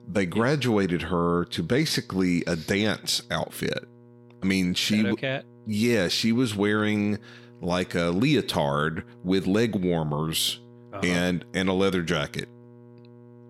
they graduated her to basically a dance outfit i mean she Shadowcat. yeah she was wearing like a leotard with leg warmers uh-huh. and and a leather jacket